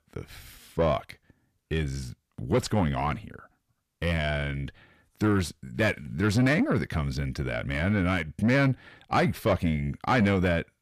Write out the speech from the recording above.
the fuck is what's going on here?" And there's that there's an anger that comes into that man, and I man, I fucking I know that